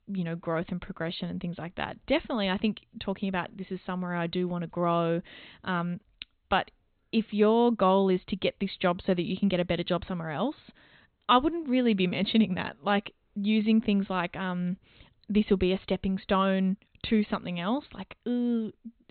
You know, growth and progression and things like that. Definitely, I think talking about this is somewhere I do want to grow. um, But if your goal is to get this job so that you can get a better job somewhere else, I wouldn't really be mentioning that. Like using things like um, this will be a stepping stone to something else, like a